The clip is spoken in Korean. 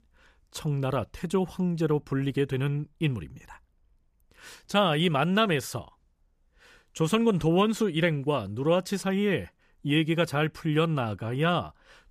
청나라 태조 황제로 불리게 되는 인물입니다. 자, 이 만남에서 조선군 도원수 일행과 누로아치 사이에 얘기가 잘 풀려 나가야